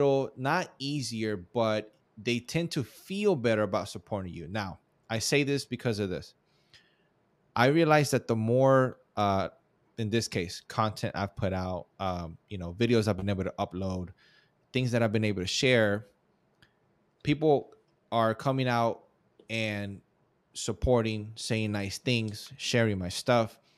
not easier, but they tend to feel better about supporting you. Now, I say this because of this. I realized that the more, uh, in this case, content I've put out, um, you know, videos I've been able to upload, things that I've been able to share, people are coming out and supporting, saying nice things, sharing my stuff.